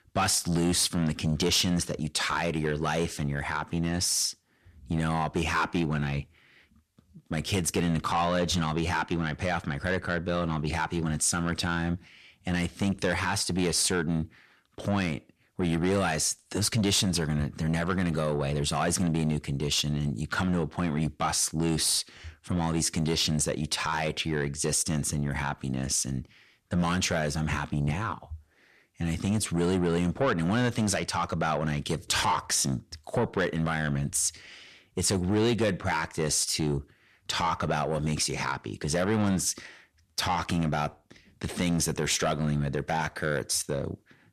bust loose from the conditions that you tie to your life and your happiness you know i'll be happy when i my kids get into college and i'll be happy when i pay off my credit card bill and i'll be happy when it's summertime and i think there has to be a certain point where you realize those conditions are going to they're never going to go away there's always going to be a new condition and you come to a point where you bust loose from all these conditions that you tie to your existence and your happiness, and the mantra is "I'm happy now," and I think it's really, really important. And one of the things I talk about when I give talks in corporate environments, it's a really good practice to talk about what makes you happy, because everyone's talking about the things that they're struggling with. Their back hurts. The